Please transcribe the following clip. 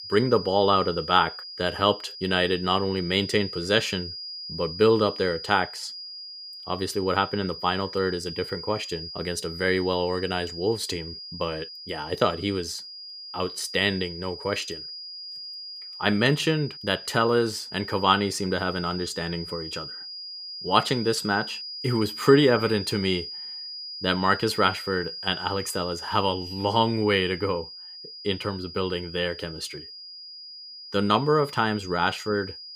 bring the ball out of the back, that helped United not only maintain possession, but build up their attacks. Obviously, what happened in the final third is a different question against a very well-organized Wolves team, but yeah, I thought he was outstanding, no question. I mentioned that Tellez and Cavani seem to have an understanding for each other. Watching this match. It was pretty evident to me that Marcus Rashford and Alex Tellez have a long way to go in terms of building their chemistry. The number of times Rashford